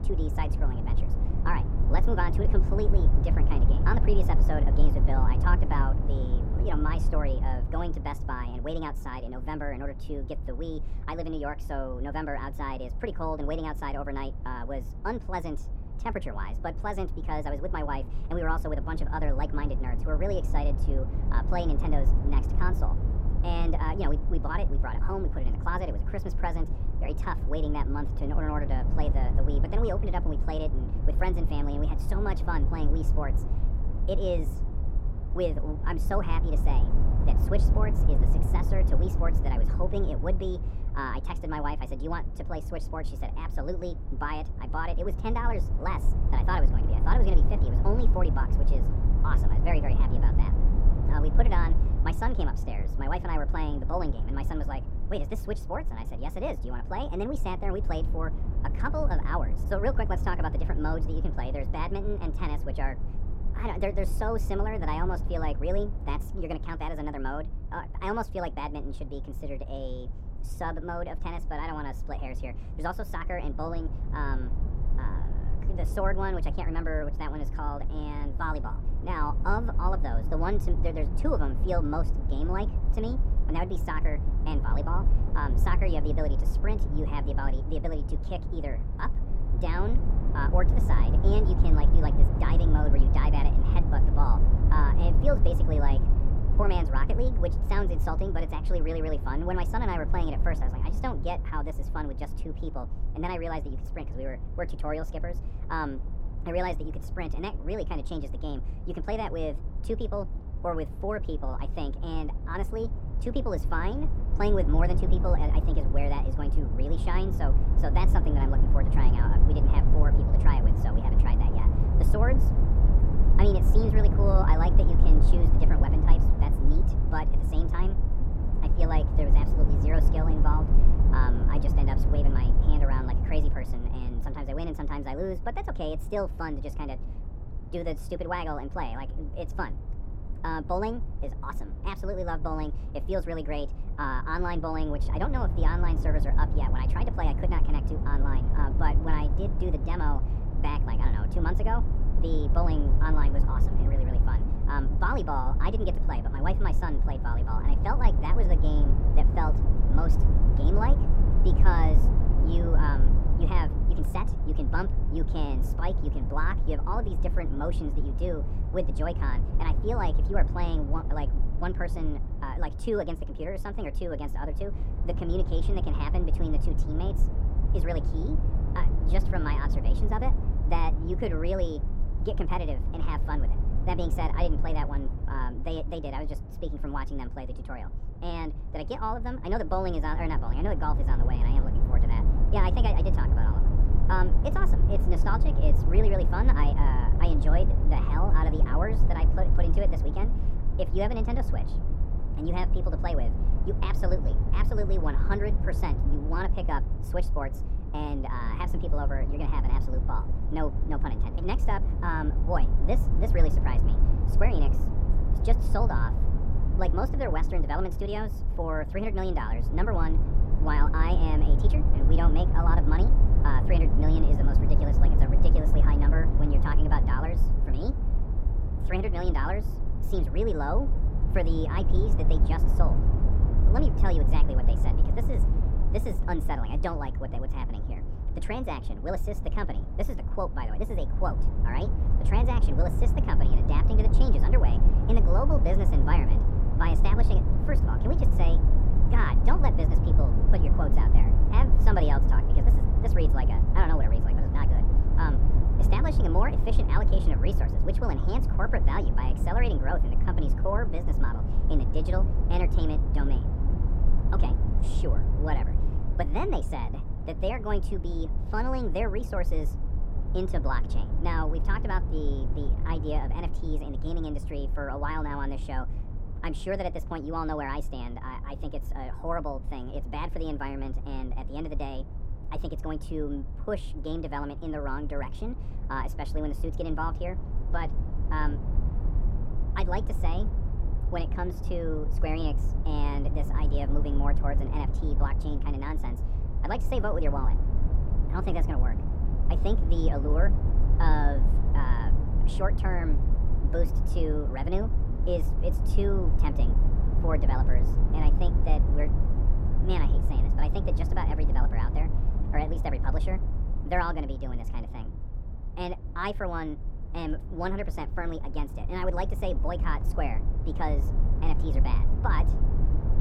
2D side scrolling adventures. All right. Let's move on to a completely different kind of game. On the previous episode of Games with Bill I talked about the you know my story of going to Best Buy and waiting outside in November in order to get the Wii. I live in New York so November outside is pretty cold and waiting outside overnight uh, was unpleasant. Temperature-wise, but pleasant because I was with my wife, and we were also with a bunch of other like-minded nerds who were really excited to uh, play Nintendo's next console. And uh, you know, we we bought it, we brought it home, we put it in the closet. It was a Christmas present. Very tough waiting that month to in order to play the the Wii. But then we opened it up and we played it, and with friends and family, and we had so much fun playing Wii Sports. It is with i'm so happy to say that switch sports is the successor to wii sports that i was hoping it would be uh, i texted my wife i said do you want to play switch sports she said absolutely buy it i bought it it was ten dollars less than i thought it was going to be i thought it was going to be fifty it was only forty bucks which is awesome i was very very happy about that uh, we put it on my son came upstairs my wife and i were playing the bowling game and my son was like Wait, is this Switch Sports?" and I said, "Yes, it is. Do you want to play?" And then we sat there and we played for a couple of hours. So, real quick, let's talk about the different modes that you can play. There's badminton and tennis, which are I don't know, they're they're so similar that I almost feel like, really, that's you're going to count that as another mode. Uh, I almost feel like badminton should be considered a sub-mode of tennis, but I don't want to split hairs here. There's also soccer and bowling um uh, the sword one, which I can't remember which that one is called, and volleyball. Now, of all of those, the one to there, there's two of them feel most game-like to me, and that would be soccer and volleyball. Um, soccer, you have the ability to sprint, you have the ability the ability to kick either up, down, uh, or to the side, and you can like do like this diving mode where you dive at it and headbutt the ball. Uh, and it feels basically like Poor Man's Rocket League, which sounds insulting, but it's actually really, really fun. When my son and I were playing it at first, I was like, I just don't get how this is fun with just two people. And then I realized that you could sprint because we were we're tutorial skippers. Um, I realized that you could sprint, and that really kind of changes the game. You can play that with two people or with four people, I think. And honestly, two people is fine playing with more than two people I think is where that is going to really shine. So so that's something that I'm looking forward to trying out. Uh, we didn't have four people to try it with, so we haven't tried that yet. The swords I mean it seems really cool. I like that you can choose the different weapon types. That's neat, but at the same time I feel like there was absolutely zero skill involved um i just end up waving my hand around like a crazy person and sometimes i win and sometimes i lose but that's okay it's still fun to just kind of do the stupid waggle and play like it's fun uh bowling is awesome absolutely love bowling it feels really great uh online bowling which i don't know if the online servers are up yet when i tried to play i could not connect to online uh but when i did do the demo back, like, I don't know, two months ago, the bowling online was awesome and really, really fun. Um, volleyball, I didn't get to play, but my wife and my son played volleyball, and I felt like that was the game that felt most game-like, because you, um, you have, you can set, you can bump, you can spike, you can block, you have all of these different motions that you do, with the Joy-Con, and I feel like if you are playing one, like one person, uh, like two against the computer, or something, or two against the other two, the communication that can happen between the two teammates is really key. Uh, just from my observations of it, that you could really get competitive and have fun with it. That being said, I didn't play that one. Um, they they did. I was just speaking from watching them play the tutorial. And did I get all of them? I know that bowling is on, or not bowling. I know that golf is on the way, and I am looking forward to that. Yeah, I think I, I did talk about all of them. Um, it's awesome. It's nostalgic. It's really, really fun. I uh, I enjoyed the hell out of the hours that I put put into it this weekend. If you have a Nintendo Switch and you have people to play with, you absolutely, absolutely, one hundred percent, you want to pick up Switch Sports. And uh, have some people over. You're going to have an absolute ball. No, no pun intended. Next up, um, boy, this this really surprised me. Square Enix just sold off like most of their Western development studios for 300 million dollars. Number one, while I am a teacher and we don't make a lot of money. Uh, 300 million is the most ridiculous. Like it's a ridiculously high number when you're talking about dollars. For me, 300 million dollars seems really low for the IPs that they just sold. Let me tell you exactly what they said because this is this is unsettling. I don't like what that what's happening here. The transaction will assist the company. This is the quote, by the way. This is a quote. All right. The transaction will assist the company in adapting to the changes underway in the global business environment by establishing it. First of all, can we just say, God, don't let business people put your quotes out there. Have somebody else talk because this is, this reads like a, I don't know what it reads like, but it's not good. Um, Establishing a more efficient allocation of resources, which will enhance corporate value by accelerating growth in the company's core business model in the digital entertainment domain. Okay, sure, whatever. But then they said that they are going to be funneling their resources into blockchain now we've talked about the the idea of nfts in the gaming industry for a while now on this show i'm sure that at this point you all know where i stand i, I think it's a horrible thing it's bad for the environment and at the end of the day i think it's going to push game development in the wrong direction uh, especially when the suits get involved here but um I'd like to say, when it comes to Square Enix and this idea of moving more towards an NFT blockchain kind of nonsense, I'd like to say vote with your wallet. I don't think that's going to work. I think the allure of uh, short-term boost to revenue is it's too tempting for developers, and I think that we're Man, I hate saying this, but I think that just about every developer out there, or at least every publisher, they're all going to be doing this kind of thing. And I, for one, am 100% firmly against it. And I would like to say boycott Square because NFTs are bad. But